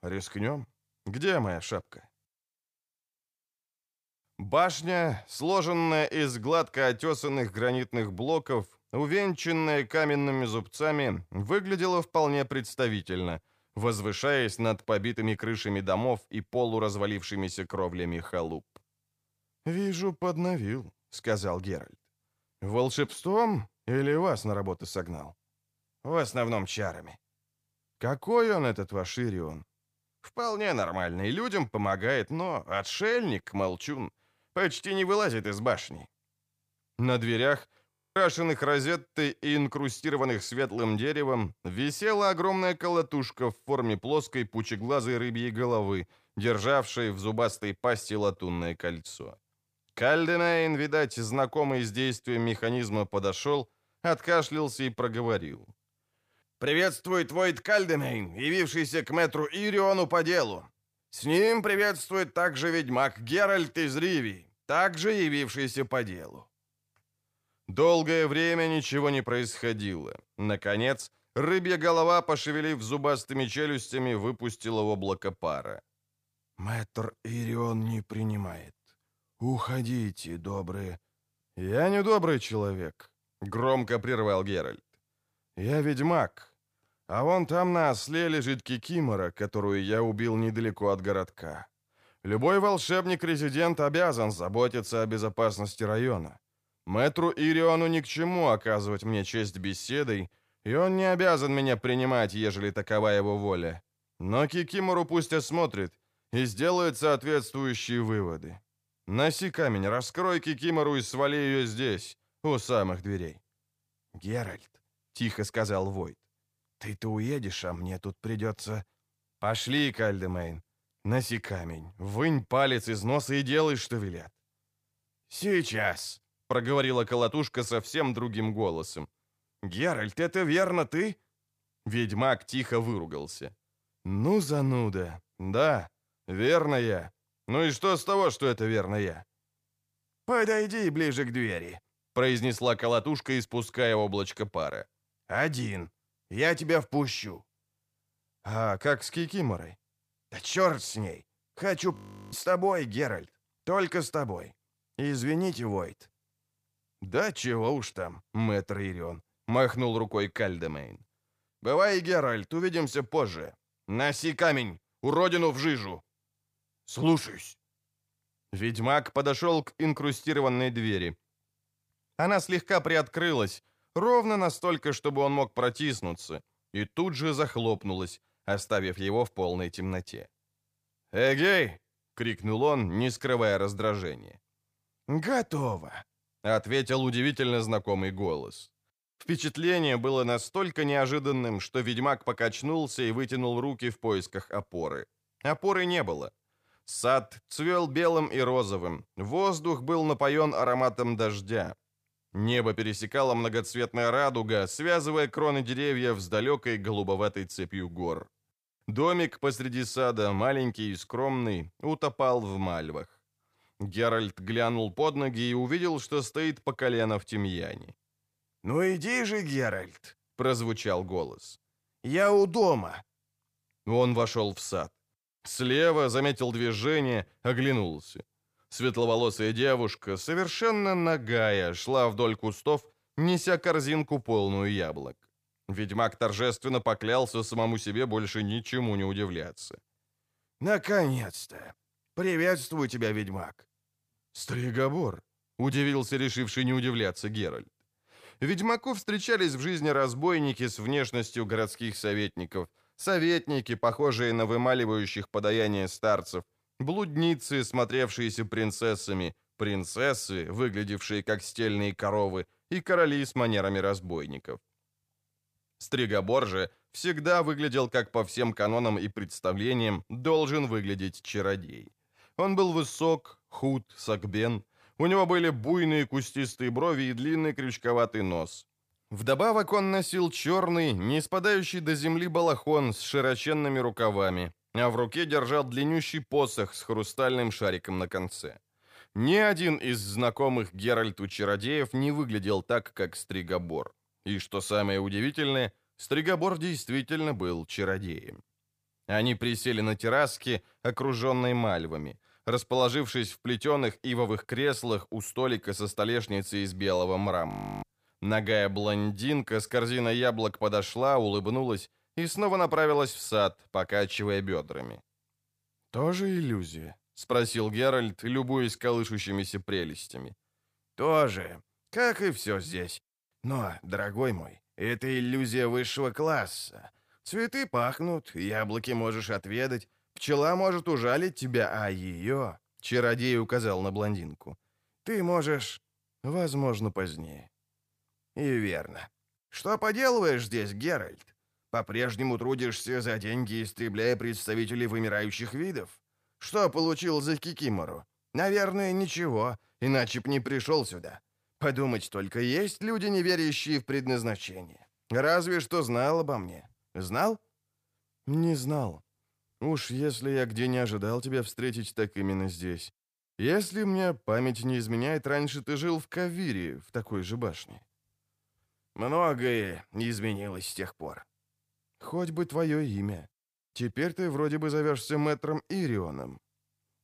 Рискнем? Где моя шапка?» Башня, сложенная из гладко отесанных гранитных блоков, увенчанная каменными зубцами, выглядела вполне представительно — возвышаясь над побитыми крышами домов и полуразвалившимися кровлями халуп. «Вижу, подновил», — сказал Геральт. «Волшебством или вас на работу согнал?» «В основном чарами». «Какой он этот ваш Ирион?» «Вполне нормальный, людям помогает, но отшельник, молчун, почти не вылазит из башни». На дверях украшенных розеттой и инкрустированных светлым деревом, висела огромная колотушка в форме плоской пучеглазой рыбьей головы, державшей в зубастой пасти латунное кольцо. Кальденейн, видать, знакомый с действием механизма, подошел, откашлялся и проговорил. «Приветствует Войд Кальденайн, явившийся к метру Ириону по делу. С ним приветствует также ведьмак Геральт из Риви, также явившийся по делу. Долгое время ничего не происходило. Наконец, рыбья голова, пошевелив зубастыми челюстями, выпустила в облако пара. «Мэтр Ирион не принимает. Уходите, добрые». «Я не добрый человек», — громко прервал Геральт. «Я ведьмак. А вон там на осле лежит кикимора, которую я убил недалеко от городка. Любой волшебник-резидент обязан заботиться о безопасности района». Мэтру Ириону ни к чему оказывать мне честь беседой, и он не обязан меня принимать, ежели такова его воля. Но Кикимору пусть осмотрит и сделает соответствующие выводы. Носи камень, раскрой Кикимору и свали ее здесь, у самых дверей». «Геральт», — тихо сказал Войд, — «ты-то уедешь, а мне тут придется...» «Пошли, Кальдемейн, носи камень, вынь палец из носа и делай, что велят». «Сейчас». — проговорила колотушка совсем другим голосом. «Геральт, это верно ты?» Ведьмак тихо выругался. «Ну, зануда. Да, верно я. Ну и что с того, что это верно я?» «Подойди ближе к двери», — произнесла колотушка, испуская облачко пара. «Один. Я тебя впущу». «А как с Кикиморой?» «Да черт с ней! Хочу поговорить с тобой, Геральт. Только с тобой. Извините, Войт, «Да чего уж там, мэтр Ирион», — махнул рукой Кальдемейн. «Бывай, Геральт, увидимся позже. Носи камень, уродину в жижу». «Слушаюсь». Ведьмак подошел к инкрустированной двери. Она слегка приоткрылась, ровно настолько, чтобы он мог протиснуться, и тут же захлопнулась, оставив его в полной темноте. «Эгей!» — крикнул он, не скрывая раздражения. «Готово!» — ответил удивительно знакомый голос. Впечатление было настолько неожиданным, что ведьмак покачнулся и вытянул руки в поисках опоры. Опоры не было. Сад цвел белым и розовым. Воздух был напоен ароматом дождя. Небо пересекало многоцветная радуга, связывая кроны деревьев с далекой голубоватой цепью гор. Домик посреди сада, маленький и скромный, утопал в мальвах. Геральт глянул под ноги и увидел, что стоит по колено в тимьяне. «Ну иди же, Геральт!» — прозвучал голос. «Я у дома!» Он вошел в сад. Слева заметил движение, оглянулся. Светловолосая девушка, совершенно нагая, шла вдоль кустов, неся корзинку, полную яблок. Ведьмак торжественно поклялся самому себе больше ничему не удивляться. «Наконец-то!» «Приветствую тебя, ведьмак!» «Стригобор!» — удивился, решивший не удивляться Геральт. Ведьмаку встречались в жизни разбойники с внешностью городских советников, советники, похожие на вымаливающих подаяние старцев, блудницы, смотревшиеся принцессами, принцессы, выглядевшие как стельные коровы, и короли с манерами разбойников. Стригобор же всегда выглядел, как по всем канонам и представлениям должен выглядеть чародей. Он был высок, худ, сагбен. У него были буйные кустистые брови и длинный крючковатый нос. Вдобавок он носил черный, не до земли балахон с широченными рукавами, а в руке держал длиннющий посох с хрустальным шариком на конце. Ни один из знакомых Геральту Чародеев не выглядел так, как Стригобор. И что самое удивительное, Стригобор действительно был чародеем. Они присели на терраске, окруженной мальвами — расположившись в плетеных ивовых креслах у столика со столешницей из белого мрамора. Ногая блондинка с корзиной яблок подошла, улыбнулась и снова направилась в сад, покачивая бедрами. «Тоже иллюзия?» — спросил Геральт, любуясь колышущимися прелестями. «Тоже. Как и все здесь. Но, дорогой мой, это иллюзия высшего класса. Цветы пахнут, яблоки можешь отведать, Пчела может ужалить тебя, а ее...» — чародей указал на блондинку. «Ты можешь...» «Возможно, позднее». «И верно. Что поделываешь здесь, Геральт? По-прежнему трудишься за деньги, истребляя представителей вымирающих видов? Что получил за Кикимору? Наверное, ничего, иначе б не пришел сюда. Подумать только, есть люди, не верящие в предназначение. Разве что знал обо мне. Знал?» «Не знал», «Уж если я где не ожидал тебя встретить, так именно здесь. Если мне память не изменяет, раньше ты жил в Кавире, в такой же башне». «Многое не изменилось с тех пор». «Хоть бы твое имя. Теперь ты вроде бы зовешься мэтром Ирионом».